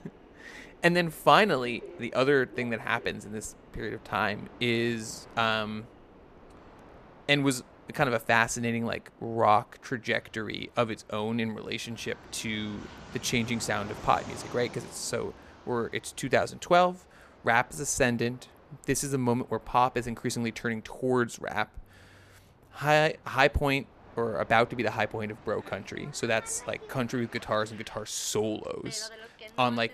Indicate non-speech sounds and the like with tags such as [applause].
[laughs] and then finally, the other thing that happens in this period of time is um, and was kind of a fascinating like rock trajectory of its own in relationship to the changing sound of pop music, right? Because it's so, or it's 2012, rap is ascendant. This is a moment where pop is increasingly turning towards rap high high point or about to be the high point of bro country. So that's like country with guitars and guitar solos on